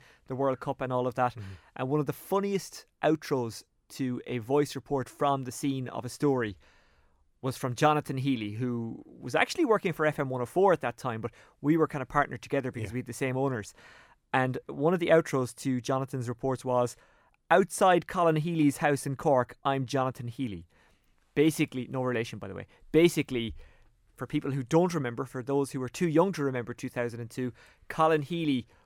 the World Cup, and all of that. Mm-hmm. And one of the funniest outros to a voice report from the scene of a story was from Jonathan Healy, who was actually working for FM 104 at that time, but we were kind of partnered together because yeah. we had the same owners. And one of the outros to Jonathan's reports was Outside Colin Healy's house in Cork, I'm Jonathan Healy. Basically no relation, by the way. Basically, for people who don't remember, for those who were too young to remember 2002, Colin Healy